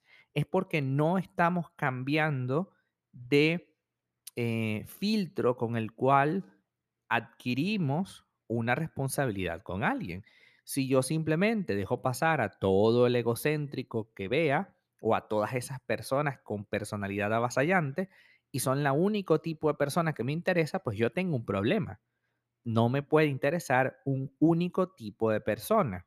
es porque no estamos cambiando de eh, filtro con el cual adquirimos una responsabilidad con alguien. Si yo simplemente dejo pasar a todo el egocéntrico que vea o a todas esas personas con personalidad avasallante y son la único tipo de persona que me interesa pues yo tengo un problema no me puede interesar un único tipo de persona